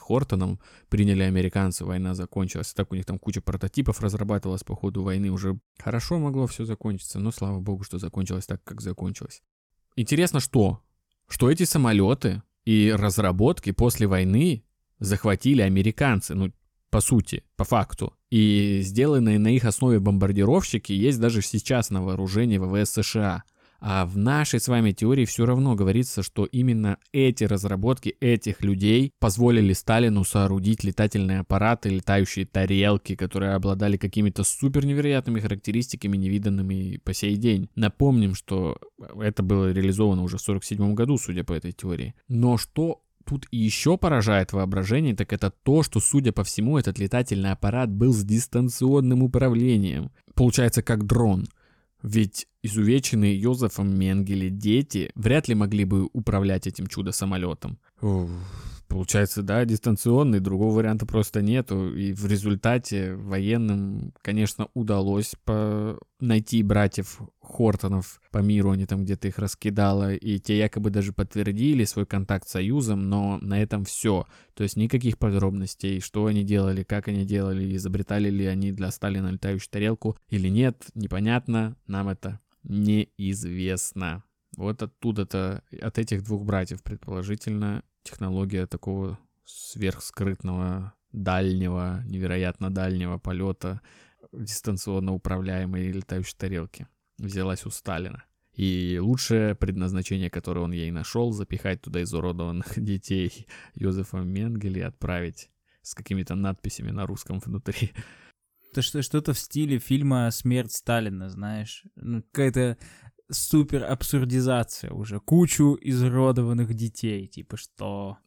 Хортоном приняли американцы. Война закончилась. И так у них там куча прототипов разрабатывалась по ходу войны. Уже хорошо могло все закончиться. Но слава богу, что закончилось так, как закончилось. Интересно, что? Что эти самолеты... И разработки после войны Захватили американцы, ну, по сути, по факту. И сделанные на их основе бомбардировщики есть даже сейчас на вооружении ВВС США. А в нашей с вами теории все равно говорится, что именно эти разработки этих людей позволили Сталину соорудить летательные аппараты, летающие тарелки, которые обладали какими-то супер невероятными характеристиками, невиданными по сей день. Напомним, что это было реализовано уже в 1947 году, судя по этой теории. Но что... Тут еще поражает воображение, так это то, что судя по всему этот летательный аппарат был с дистанционным управлением. Получается, как дрон. Ведь изувеченные Йозефом Менгеле дети вряд ли могли бы управлять этим чудо самолетом получается, да, дистанционный, другого варианта просто нету, и в результате военным, конечно, удалось по... найти братьев Хортонов по миру, они там где-то их раскидало, и те якобы даже подтвердили свой контакт с Союзом, но на этом все, то есть никаких подробностей, что они делали, как они делали, изобретали ли они для Сталина летающую тарелку или нет, непонятно, нам это неизвестно. Вот оттуда-то, от этих двух братьев, предположительно, технология такого сверхскрытного, дальнего, невероятно дальнего полета дистанционно управляемой летающей тарелки взялась у Сталина. И лучшее предназначение, которое он ей нашел, запихать туда изуродованных детей Йозефа Менгеле и отправить с какими-то надписями на русском внутри. Это что-то в стиле фильма «Смерть Сталина», знаешь. Ну, какая-то супер абсурдизация уже. Кучу изродованных детей, типа что.